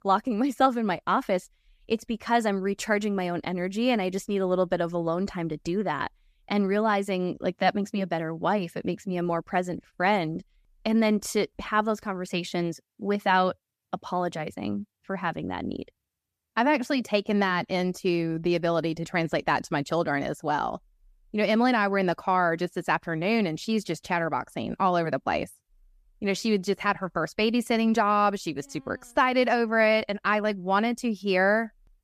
locking myself in my office. It's because I'm recharging my own energy and I just need a little bit of alone time to do that. And realizing like that makes me a better wife, it makes me a more present friend. And then to have those conversations without, apologizing for having that need. I've actually taken that into the ability to translate that to my children as well. You know, Emily and I were in the car just this afternoon and she's just chatterboxing all over the place. You know, she would just had her first babysitting job. she was super excited over it, and I like wanted to hear